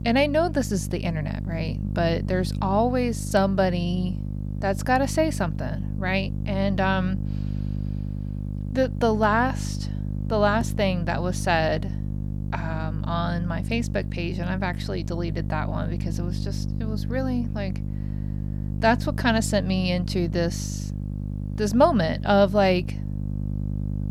and I know this is the internet right but there's always somebody that's got to say something right and um the the last the last thing that was said um on my Facebook page and I've actually deleted that one because it was just it was really like that's what kind of sent me into this this moment of like